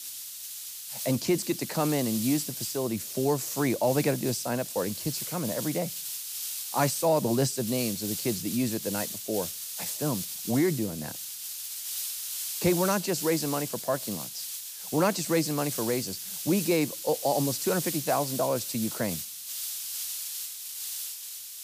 And kids get to come in and use the facility for free. All they got to do is sign up for it. And kids are coming every day. I saw the list of names of the kids that use it the night before I filmed. We're doing that. Okay, we're not just raising money for parking lots. We're not just raising money for raises. We gave almost two hundred fifty thousand dollars to Ukraine.